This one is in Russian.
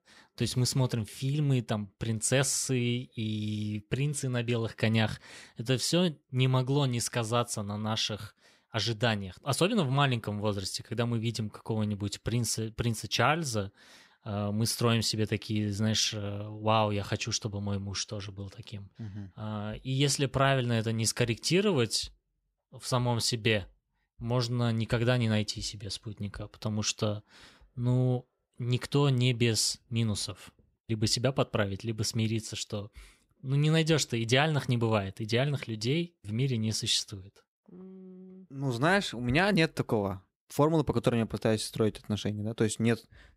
То есть мы смотрим фильмы, там принцессы и принцы на белых конях. Это все не могло не сказаться на наших Ожиданиях. Особенно в маленьком возрасте, когда мы видим какого-нибудь принца, принца Чарльза, мы строим себе такие, знаешь, вау, я хочу, чтобы мой муж тоже был таким. Uh-huh. И если правильно это не скорректировать в самом себе, можно никогда не найти себе спутника, потому что, ну, никто не без минусов. Либо себя подправить, либо смириться, что, ну, не найдешь-то. Идеальных не бывает. Идеальных людей в мире не существует. Ну знаешь, у меня нет такого формулы, по которой я пытаюсь строить отношения, да, то есть нет